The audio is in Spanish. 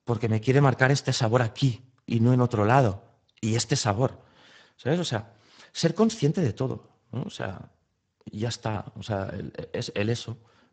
porque me quiere marcar este sabor aquí y no en otro lado. Y este sabor, ¿sabes? O sea, ser consciente de todo. ¿no? O sea, ya está. O sea, es el, el, el eso.